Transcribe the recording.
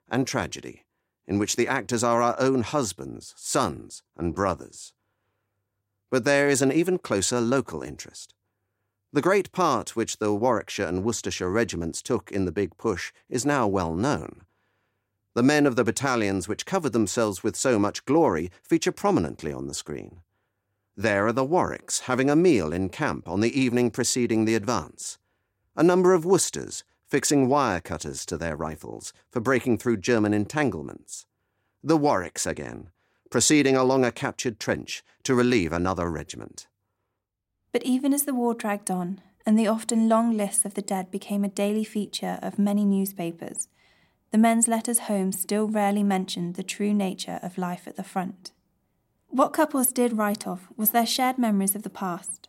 and tragedy, in which the actors are our own husbands, sons, and brothers. But there is an even closer local interest. The great part which the Warwickshire and Worcestershire regiments took in the big push is now well known. The men of the battalions which covered themselves with so much glory feature prominently on the screen. There are the Warwicks having a meal in camp on the evening preceding the advance. A number of Worcesters, Fixing wire cutters to their rifles for breaking through German entanglements, the Warwicks again, proceeding along a captured trench to relieve another regiment. But even as the war dragged on and the often long lists of the dead became a daily feature of many newspapers, the men's letters home still rarely mentioned the true nature of life at the front. What couples did write of was their shared memories of the past,